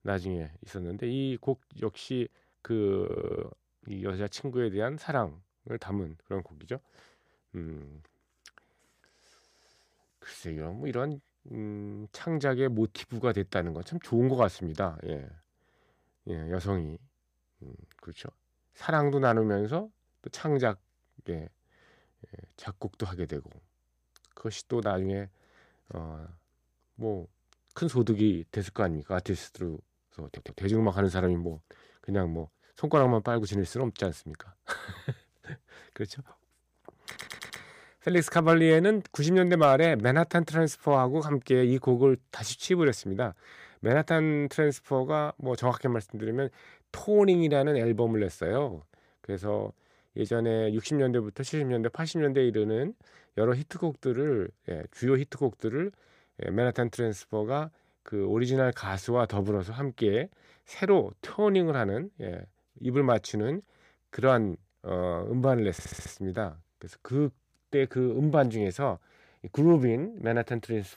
나중에 있었는데, 이곡 역시 그이 여자친구에 대한 사랑을 담은 그런 곡이죠. 음. 글쎄요, 뭐 이런 음, 창작의 모티브가 됐다는 건참 좋은 것 같습니다. 예. 예, 여성이. 음, 그렇죠. 사랑도 나누면서 또창작에 예. 예, 작곡도 하게 되고. 그것이 또 나중에 어, 뭐큰 소득이 됐을 거 아닙니까? 아티스트로. 대중음악 하는 사람이 뭐 그냥 뭐 손가락만 빨고 지낼 수는 없지 않습니까? 그렇죠. 펠릭스 카발리에는 90년대 말에 맨하탄 트랜스퍼하고 함께 이 곡을 다시 취입을 했습니다. 맨하탄 트랜스퍼가 뭐 정확히 말씀드리면 토닝이라는 앨범을 냈어요. 그래서 예전에 60년대부터 70년대, 80년대 이르는 여러 히트곡들을 예, 주요 히트곡들을 예, 맨하탄 트랜스퍼가 그 오리지널 가수와 더불어서 함께 새로 트닝을 하는, 예, 입을 맞추는 그러한, 어, 음반을 냈습니다. 그래서 그때그 그 음반 중에서, 이, 그룹인, 맨하튼